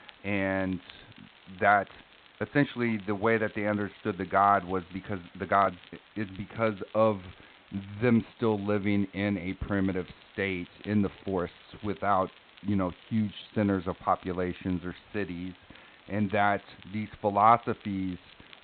and that essentially the way that they understood the god was because the gods is because of. Them still living in a primitive state in the forests without, you know, huge centers of populations or cities, and that these philosophies